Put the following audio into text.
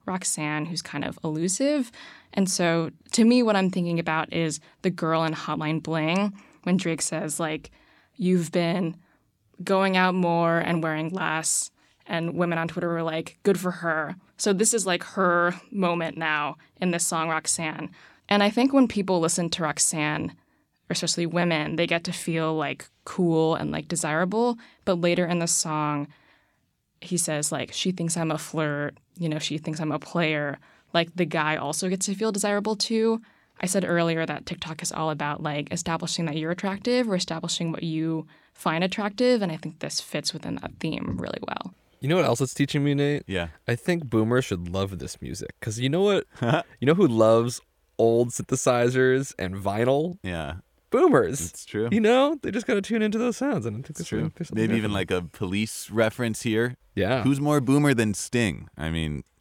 Roxanne who's kind of elusive and so to me what i'm thinking about is the girl in hotline bling when drake says like you've been going out more and wearing less and women on twitter were like good for her so this is like her moment now in this song Roxanne. And I think when people listen to Roxanne, or especially women, they get to feel like cool and like desirable, but later in the song he says like she thinks I'm a flirt, you know, she thinks I'm a player. Like the guy also gets to feel desirable too. I said earlier that TikTok is all about like establishing that you're attractive or establishing what you find attractive, and I think this fits within that theme really well. You know what else it's teaching me, Nate? Yeah. I think boomers should love this music. Because you know what? you know who loves old synthesizers and vinyl? Yeah. Boomers. That's true. You know, they just got to tune into those sounds. And I don't think that's true. Maybe even like a police reference here. Yeah. Who's more boomer than Sting? I mean,